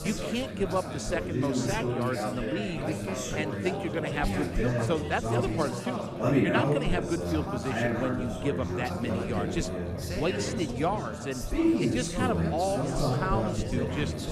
you can't give up the second most sack yards in the league and think you're going to have good field so that's the other part is too you're not going to have good field position when you give up that many yards just wasted yards and it just kind of all compounds to just